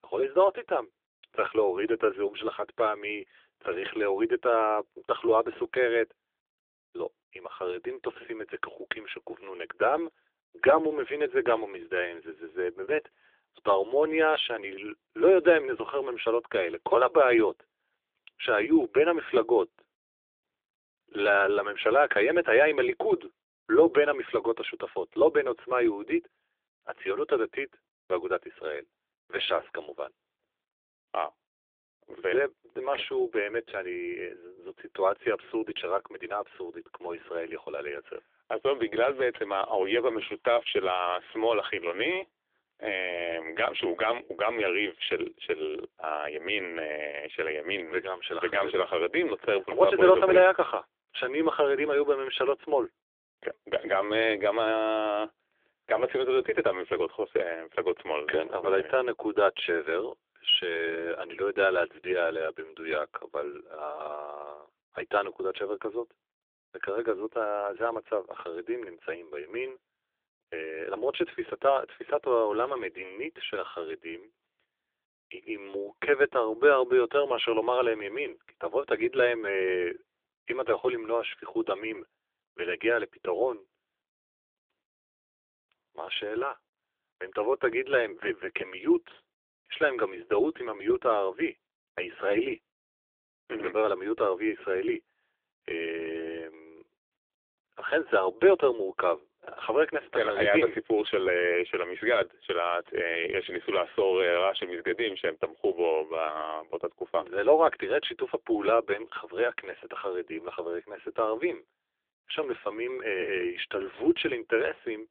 יכול להזדהות איתם. צריך להוריד את הזיהום של החד פעמי, צריך להוריד את התחלואה בסוכרת. לא, אם החרדים תופסים את זה כחוקים שכוונו נגדם, גם הוא מבין את זה, גם הוא מזדהה עם זה. זה, זה, זה, זה באמת... זאת ההרמוניה שאני לא יודע אם נזוכר ממשלות כאלה. כל הבעיות שהיו בין המפלגות לממשלה הקיימת היה עם הליכוד, לא בין המפלגות השותפות, לא בין עוצמה יהודית, הציונות הדתית ואגודת ישראל, וש"ס כמובן. אה. ו... זה משהו כן. באמת שאני... זו סיטואציה אבסורדית שרק מדינה אבסורדית כמו ישראל יכולה לייצר. אז בגלל בעצם האויב המשותף של השמאל החילוני, גם שהוא גם הוא גם יריב של, של הימין של הימין וגם של, וגם החרד של החרדים נוצר כמו שזה פה פה לא תמיד היה ככה שנים החרדים היו בממשלות שמאל. גם גם גם ה, גם הציונות הדתית הייתה במפלגות חוס, מפלגות שמאל. כן, אבל שנים. הייתה נקודת שבר שאני לא יודע להצביע עליה במדויק אבל ה... הייתה נקודת שבר כזאת. וכרגע זאת זה המצב החרדים נמצאים בימין. Uh, למרות שתפיסת העולם המדינית של החרדים היא, היא מורכבת הרבה הרבה יותר מאשר לומר עליהם ימין. כי תבוא ותגיד להם uh, אם אתה יכול למנוע שפיכות דמים ולהגיע לפתרון, מה השאלה? ואם תבוא ותגיד להם, ו- וכמיעוט, יש להם גם הזדהות עם המיעוט הערבי, הישראלי. Mm-hmm. אני מדבר על המיעוט הערבי הישראלי. Uh, לכן זה הרבה יותר מורכב חברי הכנסת כן, החרדים. היה את הסיפור של, של המסגד, של ה, שניסו לאסור רעש של מסגדים שהם תמכו בו בא, באותה תקופה. זה לא רק, תראה את שיתוף הפעולה בין חברי הכנסת החרדים לחברי הכנסת הערבים. יש שם לפעמים אה, אה, השתלבות של אינטרסים